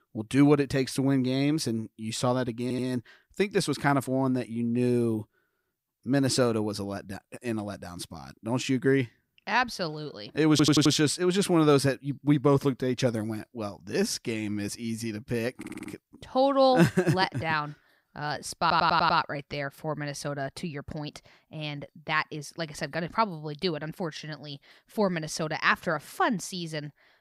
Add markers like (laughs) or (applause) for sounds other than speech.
will do what it takes to win games, and you saw that again. I think this was kind of one that you knew Minnesota was a letdown, in a letdown spot, don't you agree? Absolutely. It was just it was just one of those that you, we both looked at each other and went, "Well, this game is easy to pick." Total (laughs) letdown uh, spot right there for Minnesota. To your point, and that is, like I said, going to probably do it. Unfortunately, for Minnesota after a fun season